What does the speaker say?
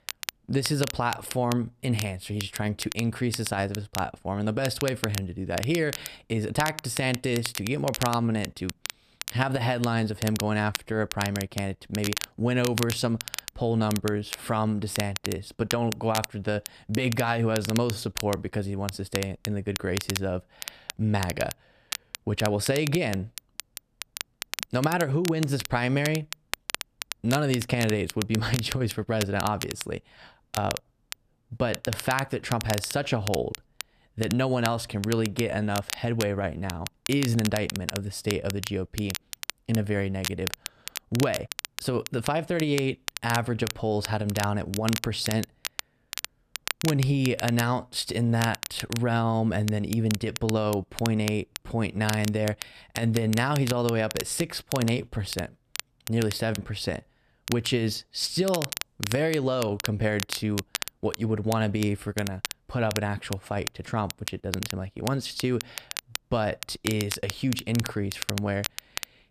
this is a platform enhancer he's trying to increase the size of his platform and the best way for him to do that here is attack desantis to get more prominent to have the headlines of him going after a primary candidate to maybe win over some poll numbers from desantis but don't go after the big guy who has the most support because he wants to stay in the good graces of maga which I will say again no matter who wins this primary, none of these candidates would be my choice for president, obviously. Uh, but the fact that Trump has such a hold that no one else can really get enough headway right now is an indictment of the state of the GOP in a very negative way. So the 538 average of polls had him down at 1%. When he announced in that realm and then even dipped below 0.8, 0.9 there. And then now he's all the way up at 6.8%, nearly 7%, which is still very low compared to what you would want to be if we're going to put up an actual fight to Trump, which it doesn't seem like he wants to, but is a huge increase from where